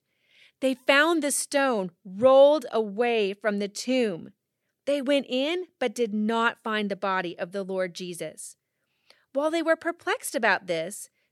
They found the stone rolled away from the tomb. They went in, but did not find the body of the Lord Jesus. While they were perplexed about this,